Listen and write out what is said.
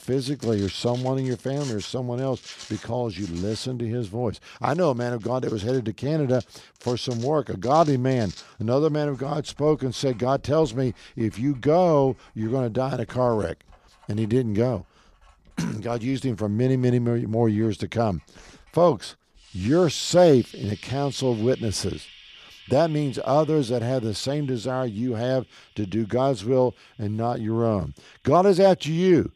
physically or someone in your family or someone else because you listened to his voice. I know a man of God that was headed to Canada for some work, a godly man. Another man of God spoke and said, God tells me if you go, you're going to die in a car wreck. And he didn't go. God used him for many, many, many more years to come. Folks, you're safe in a council of witnesses. That means others that have the same desire you have to do God's will and not your own. God is after you,